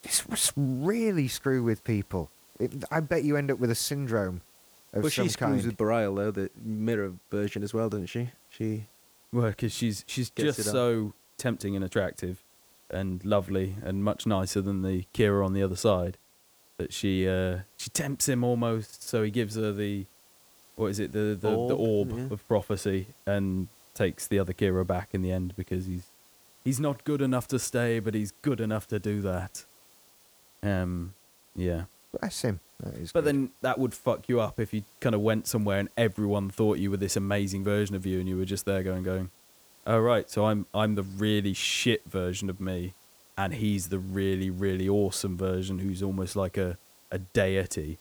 This was really screw with people. It, I bet you end up with a syndrome. of But well, she some screws kind. with Barail though, the mirror version as well, doesn't she? She, well, because she's she's gets just it so up. tempting and attractive, and lovely, and much nicer than the Kira on the other side. That she uh, she tempts him almost, so he gives her the what is it the the orb, the, the orb yeah. of prophecy and takes the other Kira back in the end because he's he's not good enough to stay, but he's good enough to do that um yeah bless him is but good. then that would fuck you up if you kind of went somewhere and everyone thought you were this amazing version of you and you were just there going going all oh, right so i'm i'm the really shit version of me and he's the really really awesome version who's almost like a a deity